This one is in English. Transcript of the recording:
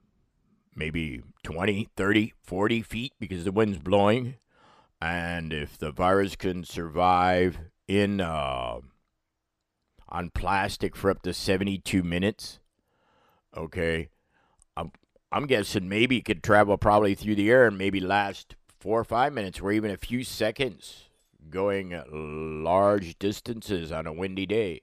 Maybe 20, 30, 40 feet because the wind's blowing. And if the virus can survive in uh, on plastic for up to 72 minutes, okay, I'm, I'm guessing maybe it could travel probably through the air and maybe last four or five minutes or even a few seconds going at large distances on a windy day.